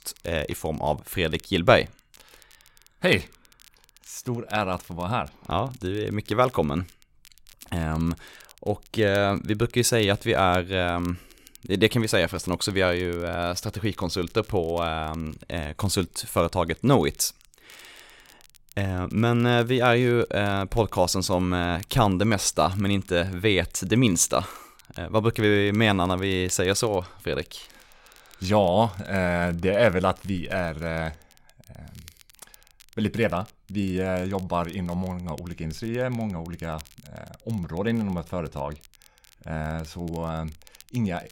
i form av Fredrik Gilberg. Hej! Stor ära att få vara här. Ja, du är mycket välkommen. Och vi brukar ju säga att vi är det kan vi säga förresten också, vi är ju strategikonsulter på konsultföretaget KnowIt. Men vi är ju podcasten som kan det mesta men inte vet det minsta. Vad brukar vi mena när vi säger så Fredrik? Ja, det är väl att vi är väldigt breda. Vi jobbar inom många olika industrier, många olika områden inom ett företag. Så... Inga,